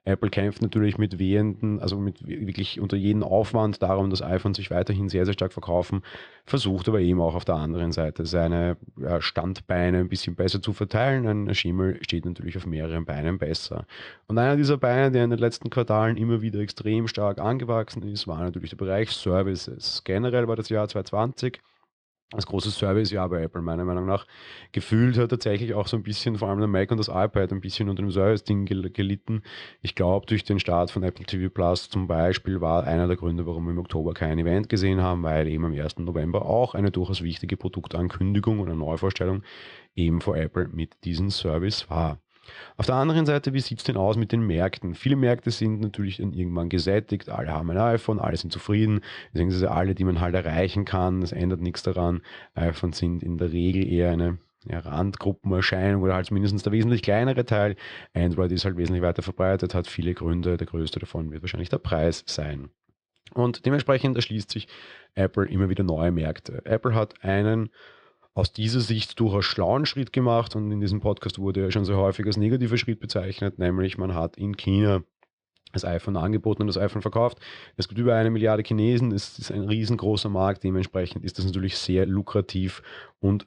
Apple kämpft natürlich mit wehenden, also mit wirklich unter jeden Aufwand darum, dass iPhone sich weiterhin sehr, sehr stark verkaufen, versucht aber eben auch auf der anderen Seite seine Standbeine ein bisschen besser zu verteilen. Ein Schimmel steht natürlich auf mehreren Beinen besser. Und einer dieser Beine, der in den letzten Quartalen immer wieder extrem stark angewachsen ist, war natürlich der Bereich Services. Generell war das Jahr 2020. Das große Service, ja, bei Apple, meiner Meinung nach, gefühlt hat tatsächlich auch so ein bisschen, vor allem der Mac und das iPad, ein bisschen unter dem Service-Ding gelitten. Ich glaube, durch den Start von Apple TV Plus zum Beispiel war einer der Gründe, warum wir im Oktober kein Event gesehen haben, weil eben am 1. November auch eine durchaus wichtige Produktankündigung oder Neuvorstellung eben vor Apple mit diesem Service war. Auf der anderen Seite, wie sieht es denn aus mit den Märkten? Viele Märkte sind natürlich irgendwann gesättigt. Alle haben ein iPhone, alle sind zufrieden. Deswegen sind Alle, die man halt erreichen kann, das ändert nichts daran. iPhones sind in der Regel eher eine eher Randgruppenerscheinung oder halt zumindest der wesentlich kleinere Teil. Android ist halt wesentlich weiter verbreitet, hat viele Gründe. Der größte davon wird wahrscheinlich der Preis sein. Und dementsprechend erschließt sich Apple immer wieder neue Märkte. Apple hat einen. Aus dieser Sicht durchaus schlauen Schritt gemacht und in diesem Podcast wurde ja schon sehr häufig als negativer Schritt bezeichnet, nämlich man hat in China das iPhone angeboten und das iPhone verkauft. Es gibt über eine Milliarde Chinesen, es ist ein riesengroßer Markt, dementsprechend ist das natürlich sehr lukrativ und